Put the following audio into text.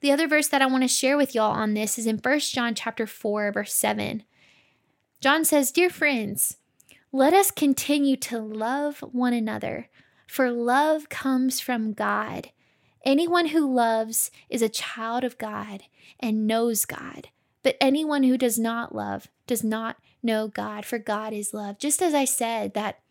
the other verse that i want to share with y'all on this is in 1st john chapter 4 verse 7 john says dear friends let us continue to love one another for love comes from God. Anyone who loves is a child of God and knows God. But anyone who does not love does not know God, for God is love. Just as I said, that